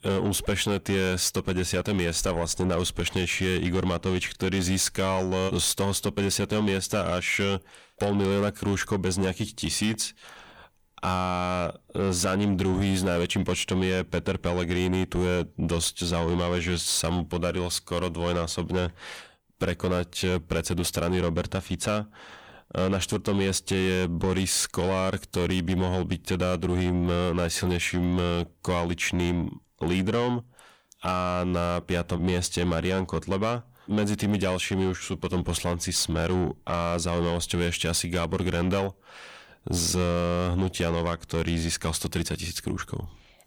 úspešné tie 150. miesta, vlastne najúspešnejšie Igor Matovič, ktorý získal z toho 150. miesta až pol milióna krúžkov bez nejakých tisíc. A za ním druhý s najväčším počtom je Peter Pellegrini. Tu je dosť zaujímavé, že sa mu podarilo skoro dvojnásobne prekonať predsedu strany Roberta Fica. Na štvrtom mieste je Boris Kolár, ktorý by mohol byť teda druhým najsilnejším koaličným lídrom. A na piatom mieste Marian Kotleba. Medzi tými ďalšími už sú potom poslanci Smeru a zaujímavosťou je ešte asi Gábor Grendel z Hnutia Nova, ktorý získal 130 tisíc krúžkov.